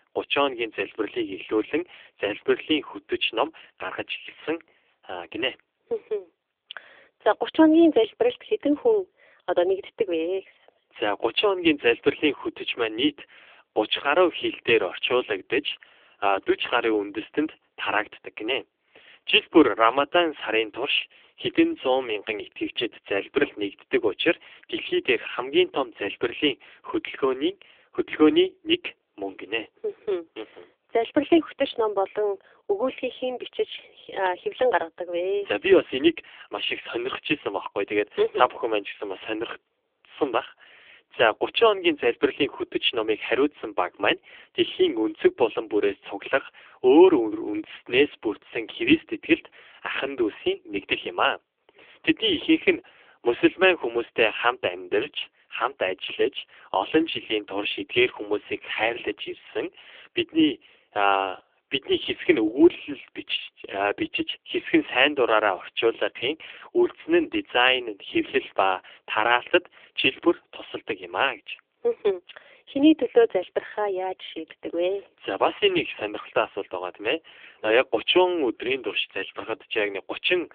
30 өнгийн цэлбэрлийг ивлүүлэн залбирлын хөтжнөм гаргаж ирсэн гинэ. За 30 өнгийн залбиралд хэдэн хүн одоо нэгддэг вэ гэсэн. За 30 өнгийн залбирлын хөтжмэн нийт 30 гаруй хилдээр орчуулагдж 40 гаруй үндэстэнд тараагддаг гинэ жил бүр рамадан сарын турш хэдэн 100 мянган этгээдэд залбиралд нэгддэг учраа дэлхийдээр хамгийн том залбирлын хөдөлгөөний хөдөлгөөний нэг мөн гинэ. Залбирлын хүтгэж ном болон өгүүлхүүхийн бичиг хэвлэн гаргадагвээ. За би бас энийг маш их сонирхож байсан баахгүй. Тэгээд та бүхэн мэнчсэн бас сонирхдсан бах. За 30 оныгийн залбирлын хөтөч номыг хариуцсан баг маань дэлхийн өнцөг бүлэн бүрээс цуглах өөр үндснээс бүрдсэн Кристэт ихэлт аханд үүсэний нэгдэл юм аа. Тэдний ихэнх нь мусульман хүмүүстэй хамт амьдарч, хамт ажиллаж, олон жилийн турш эдгээр хүмүүсийг хайрлаж ирсэн бидний бидний хисгэн өгүүлэл бичиж бичиж хисгэн сайн дураара орчуулгын үлдснэн дизайн хввлэл ба тараалтад хэлбэр тусалдаг юма гэж. Хиний төлөө залбарха яаж шийддэг вэ? За бас энэ их сонирхолтой асуулт байгаа тийм ээ. Яг 30 өдрийн турш залбархадじゃг нэг